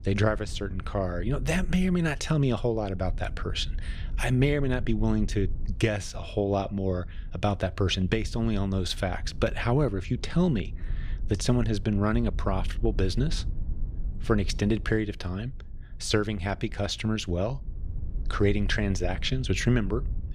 they drive a certain car, you know, that may or may not tell me a whole lot about that person. I may or may not be willing to guess a whole lot more about that person based only on those facts. But however, if you tell me that someone has been running a profitable business for an extended period of time, serving happy customers well, Creating transactions, which remember